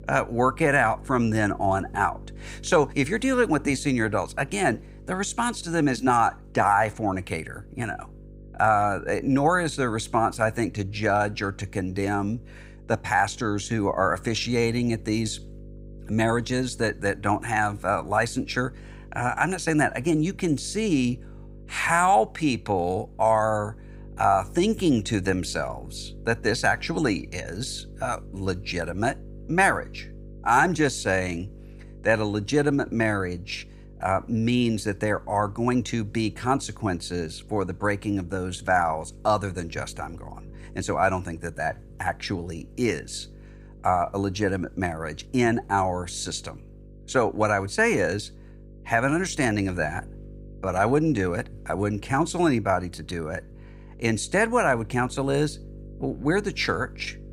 uh, work it out from then on out, so if you're dealing with these senior adults, again, the response to them is not die fornicator, you know uh, nor is the response, I think to judge or to condemn the pastors who are officiating at these marriages that that don't have uh, licensure uh, i'm not saying that again, you can see how people are. Uh, thinking to themselves that this actually is a legitimate marriage. I'm just saying that a legitimate marriage uh, means that there are going to be consequences for the breaking of those vows other than just I'm gone. And so I don't think that that actually is uh, a legitimate marriage in our system. So what I would say is have an understanding of that, but I wouldn't do it. I wouldn't counsel anybody to do it. Instead, what I would counsel is well, we're the church.